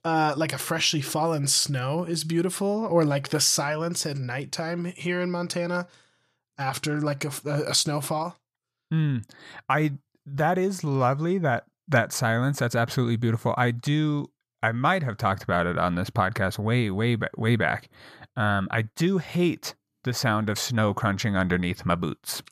like a freshly fallen snow is beautiful, or like the silence at nighttime here in Montana after like a, a, a snowfall. Mm. I that is lovely. That that silence that's absolutely beautiful. I do. I might have talked about it on this podcast way way ba- way back. Um I do hate the sound of snow crunching underneath my boots.